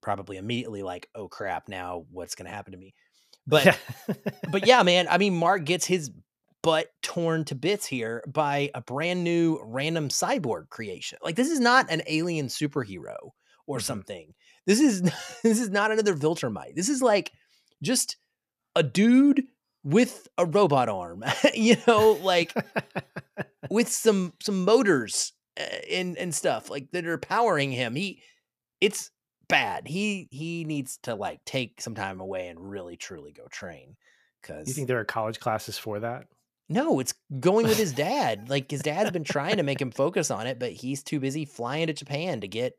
probably immediately like oh crap now what's gonna happen to me but yeah. but yeah man i mean mark gets his butt torn to bits here by a brand new random cyborg creation like this is not an alien superhero or something mm-hmm. this is this is not another viltermite this is like just a dude with a robot arm you know like with some some motors and and stuff like that are powering him he it's bad he he needs to like take some time away and really truly go train because you think there are college classes for that no it's going with his dad like his dad's been trying to make him focus on it but he's too busy flying to japan to get